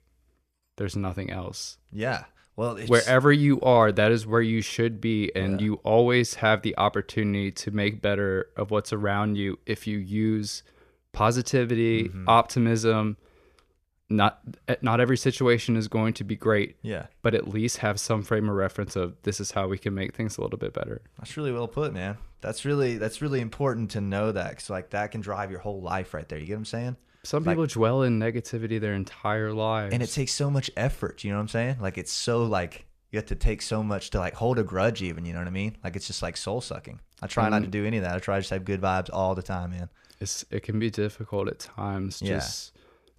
there's nothing else. Yeah. well, it's- wherever you are, that is where you should be and yeah. you always have the opportunity to make better of what's around you if you use positivity, mm-hmm. optimism, not not every situation is going to be great yeah. but at least have some frame of reference of this is how we can make things a little bit better that's really well put man that's really that's really important to know that because like that can drive your whole life right there you get what i'm saying some like, people dwell in negativity their entire lives and it takes so much effort you know what i'm saying like it's so like you have to take so much to like hold a grudge even you know what i mean like it's just like soul sucking i try mm. not to do any of that i try to just have good vibes all the time man it's it can be difficult at times just yeah